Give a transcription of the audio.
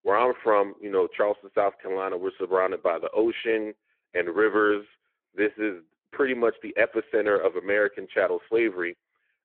Where I'm from, you know, Charleston, South Carolina, we're surrounded by the ocean and rivers. This is pretty much the epicenter of American chattel slavery,